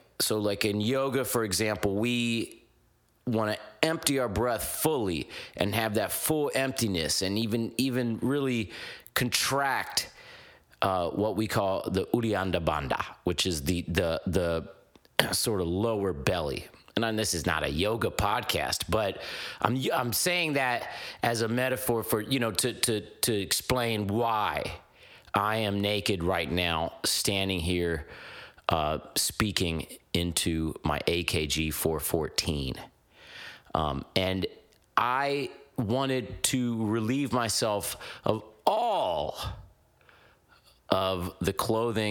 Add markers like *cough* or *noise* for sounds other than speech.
So, like in yoga, for example, we want to empty our breath fully and have that full emptiness, and even even really contract uh, what we call the Urianda banda, which is the the the *clears throat* sort of lower belly. And, I, and this is not a yoga podcast, but. I'm, I'm saying that as a metaphor for, you know, to, to, to explain why I am naked right now, standing here uh, speaking into my AKG 414. Um, and I wanted to relieve myself of all of the